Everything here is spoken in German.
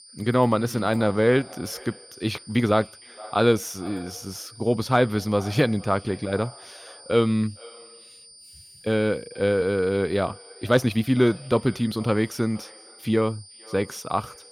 Genau, man ist in einer Welt. Es gibt, ich wie gesagt, alles, es ist grobes Halbwissen, was ich an den Tag lege, leider. Ähm, äh, äh, ja, ich weiß nicht, wie viele Doppelteams unterwegs sind. Vier, sechs, acht.